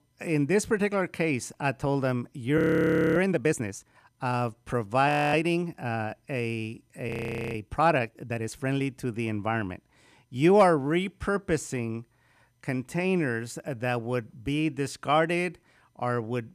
in this particular case, I told them you're in the business of providing uh, a, a product that is friendly to the environment. You are repurposing containers that would be discarded. Or would